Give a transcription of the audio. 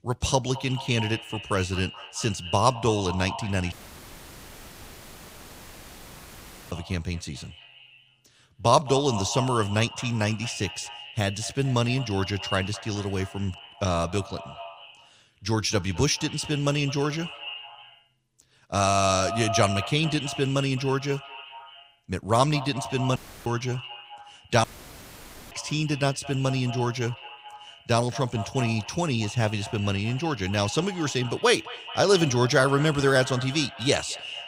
Republican candidate for president since Bob Dole in 1996 of a campaign season. Bob Dole in the summer of 1996 had to spend money in Georgia trying to steal it away from uh, Bill Clinton. George W. Bush didn't spend money in Georgia. Uh, John McCain didn't spend money in Georgia. Mitt Romney didn't spend money Georgia. Donald 2016 did not spend money in Georgia. Donald Trump in 2020 is having to spend money in Georgia. Now, some of you are saying, but wait, I live in Georgia. I remember their ads on TV. Yes.